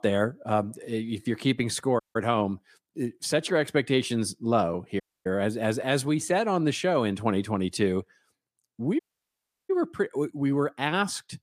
there, um if you're keeping score at home, set your expectations low here as as as we said on the show in 2022. We were pre- we were asked